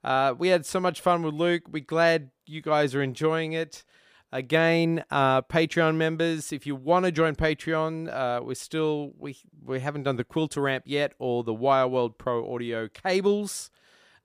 Uh, we had so much fun with Luke. We're glad you guys are enjoying it. Again, uh, Patreon members, if you want to join Patreon, uh, we're still... We, we haven't done the Quilter Ramp yet or the Wireworld Pro Audio Cables